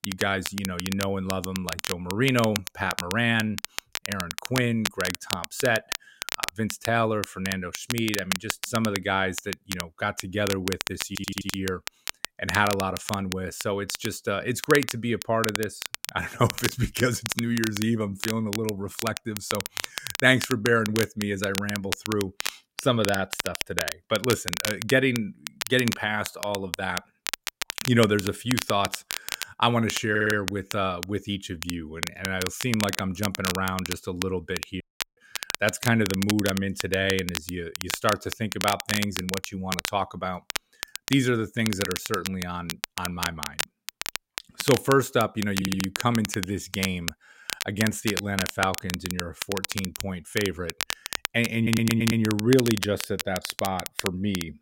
You guys, you know, you know and love them like Joe Marino, Pat Moran, Aaron Quinn, Greg Thompson vince taylor fernando schmid i mean just some of the guys that you know got together with this year and had a lot of fun with so it's just uh, it's great to be a part of this i don't know if it's because it's new year's eve i'm feeling a little reflective so thanks for bearing with me as i ramble through some of that stuff today but listen uh, getting getting past all of that you know there's a few thoughts i want to share with uh with each of you and and i'll seem like i'm jumping around just a little bit here but that's kind of the mood I'm in today. And as you you start to think about things and what you want to talk about, these are the things that are certainly on, on my mind. So, first up, you know, you come into this game against the Atlanta Falcons and you're a 14 point favorite, and, and you're really just at that spot for me